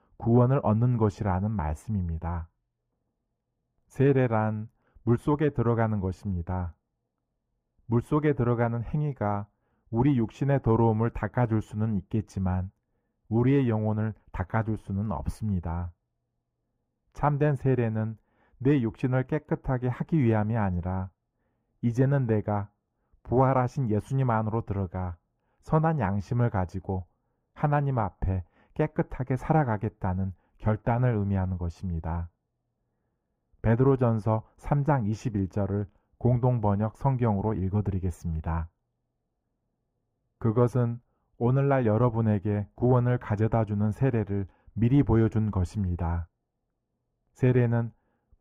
구원을 얻는 것이라는 말씀입니다. 세례란 물 속에 들어가는 것입니다. 물 속에 들어가는 행위가 우리 육신의 더러움을 닦아줄 수는 있겠지만 우리의 영혼을 닦아줄 수는 없습니다. 참된 세례는 내 육신을 깨끗하게 하기 위함이 아니라 이제는 내가 부활하신 예수님 안으로 들어가 선한 양심을 가지고 하나님 앞에 깨끗하게 살아가겠다는 결단을 의미하는 것입니다. 베드로전서 3장 21절을 공동번역 성경으로 읽어드리겠습니다. 그것은 오늘날 여러분에게 구원을 가져다주는 세례를 미리 보여준 것입니다. 세례는